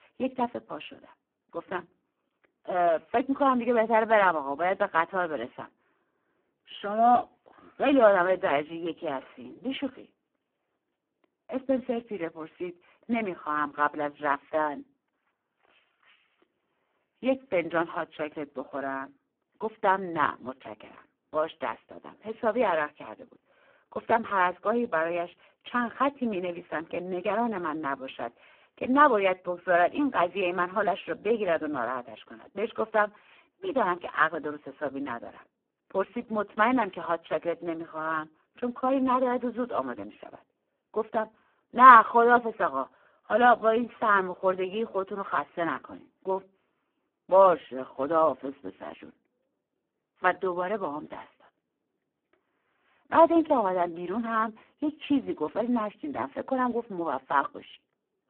یک دفعه پا شدم گفتم فکر میکنم دیگه بهتر برم آقا باید به قطار برسم شما خیلی آدم درجه یکی هستین بیشوخی اسپنسر پیره پرسید نمیخواهم قبل از رفتن یک فنجان هات شاکلت بخورم گفتم نه متشکرم باش دست دادم حسابی عرق کرده بود گفتم هر از گاهی برایش چند خطی می که نگران من نباشد که نباید بگذارد این قضیه ای من حالش را بگیرد و ناراحتش کند بهش گفتم میدانم که عقل درست حسابی ندارم پرسید مطمئنم که هات چاکلت نمیخواهم چون کاری ندارد و زود آماده می شود گفتم نه خدا آقا حالا با این سرم خوردگی خودتون رو خسته نکنید گفت باشه خدا حافظ به و دوباره با هم دست داد بعد اینکه آمدم بیرون هم یک چیزی گفت ولی نشنیدم فکر کنم گفت موفق باشی